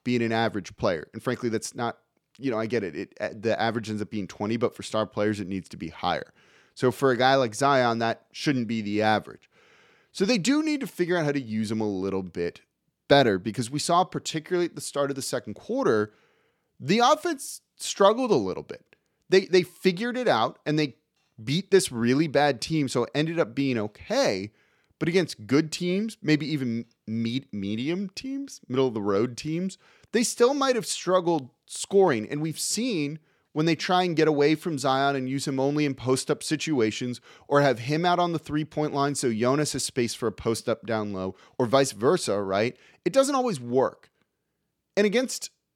being an average player. And frankly, that's not, you know, I get it. it. The average ends up being 20, but for star players, it needs to be higher. So for a guy like Zion, that shouldn't be the average. So they do need to figure out how to use him a little bit better because we saw, particularly at the start of the second quarter, the offense struggled a little bit. They They figured it out and they beat this really bad team so it ended up being okay but against good teams maybe even meet medium teams middle of the road teams they still might have struggled scoring and we've seen when they try and get away from zion and use him only in post-up situations or have him out on the three-point line so jonas has space for a post-up down low or vice versa right it doesn't always work and against